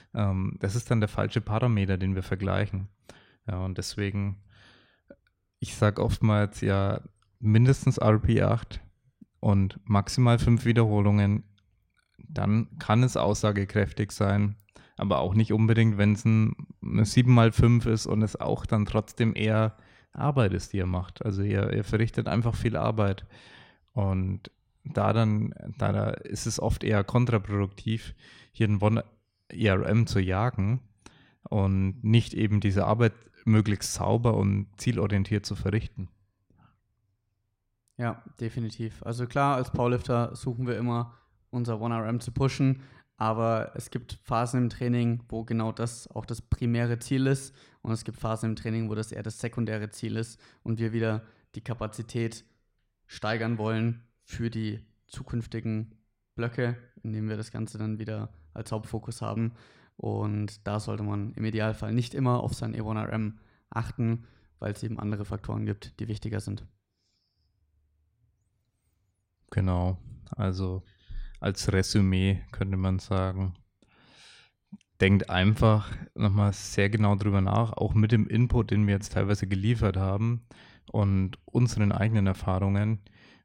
Das ist dann der falsche Parameter, den wir vergleichen. Und deswegen, ich sage oftmals, ja, mindestens RP8 und maximal fünf Wiederholungen, dann kann es aussagekräftig sein. Aber auch nicht unbedingt, wenn es ein 7x5 ist und es auch dann trotzdem eher Arbeit ist, die ihr macht. Also ihr verrichtet einfach viel Arbeit. Und da, dann, da ist es oft eher kontraproduktiv, hier den One-RM zu jagen und nicht eben diese Arbeit möglichst sauber und zielorientiert zu verrichten. Ja, definitiv. Also klar, als Powerlifter suchen wir immer, unser One-RM zu pushen. Aber es gibt Phasen im Training, wo genau das auch das primäre Ziel ist. Und es gibt Phasen im Training, wo das eher das sekundäre Ziel ist und wir wieder die Kapazität steigern wollen für die zukünftigen Blöcke, indem wir das Ganze dann wieder als Hauptfokus haben. Und da sollte man im Idealfall nicht immer auf sein E1RM achten, weil es eben andere Faktoren gibt, die wichtiger sind. Genau. Also. Als Resümee könnte man sagen, denkt einfach nochmal sehr genau drüber nach, auch mit dem Input, den wir jetzt teilweise geliefert haben und unseren eigenen Erfahrungen,